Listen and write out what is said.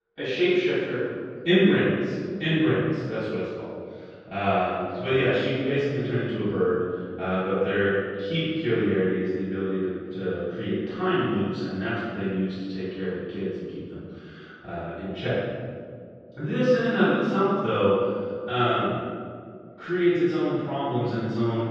A shapeshifter. Imbrins. Imbrins. That's what it's called. Uh, but yeah, she can basically turn into a bird, uh, but their key peculiarity is the ability to, to create time loops, and that's what they use to take care of the kids and keep them, uh, in check. This in and of itself, though, um, creates its own problems and its own